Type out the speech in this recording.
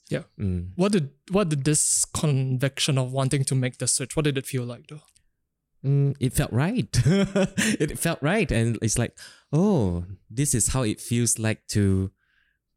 Yeah. Mm. What did what did this conviction of wanting to make the switch? What did it feel like though? Mm, it felt right. it felt right, and it's like, oh, this is how it feels like to